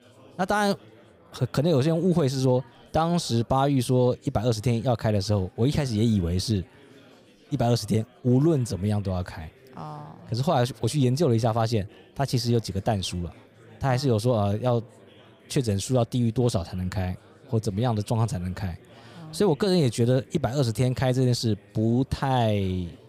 那当然，可能有些人误会是说，当时巴玉说一百二十天要开的时候，我一开始也以为是一百二十天，无论怎么样都要开。哦。可是后来我去研究了一下，发现他其实有几个蛋熟了，他还是有说、嗯、呃要确诊数要低于多少才能开，或怎么样的状况才能开、嗯。所以我个人也觉得一百二十天开这件事不太